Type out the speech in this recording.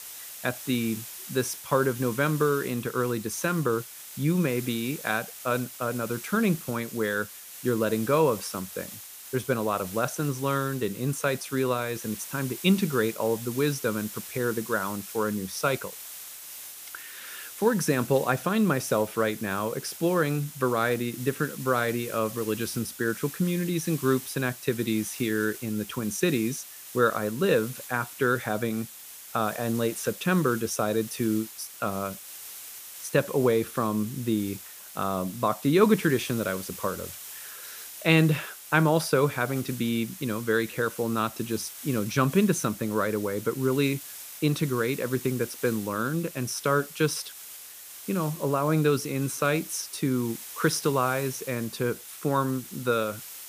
at the this part of november into early december you may be at an, another turning point where you're letting go of something there's been a lot of lessons learned and insights realized, and it's time to integrate all of the wisdom and prepare the ground for a new cycle. For example, I find myself right now exploring variety, different variety of religious and spiritual communities and groups and activities here in the Twin Cities where I live. After having, uh, in late September, decided to uh, step away from the uh, Bhakti Yoga tradition that I was a part of. And I'm also having to be you know, very careful not to just you know, jump into something right away, but really integrate everything that's been learned and start just you know, allowing those insights to crystallize and to form the